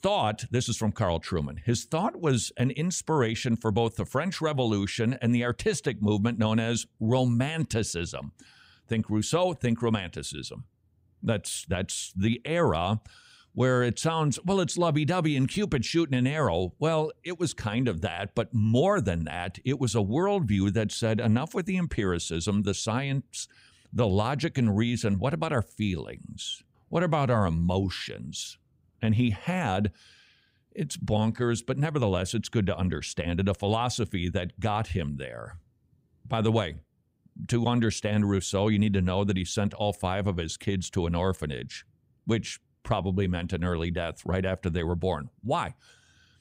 this is from Carl Truman, his thought was an inspiration for both the French Revolution and the artistic movement known as Romanticism. Think Rousseau, think Romanticism. That's, that's the era where it sounds, well, it's lovey-dovey and Cupid shooting an arrow. Well, it was kind of that, but more than that, it was a worldview that said, enough with the empiricism, the science, the logic and reason. What about our feelings? What about our emotions? And he had, it's bonkers, but nevertheless, it's good to understand it, a philosophy that got him there. By the way, to understand Rousseau, you need to know that he sent all five of his kids to an orphanage, which probably meant an early death right after they were born. Why?